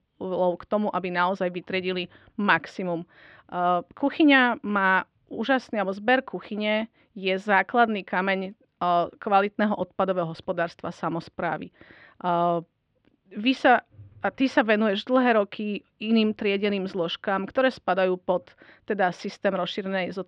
k tomu, aby naozaj vytredili maximum. Kuchyňa má úžasný alebo zber kuchyne je základný kameň kvalitného odpadového hospodárstva samozprávy. Vy sa a ty sa venuješ dlhé roky iným triedeným zložkám, ktoré spadajú pod teda, systém rozšírenej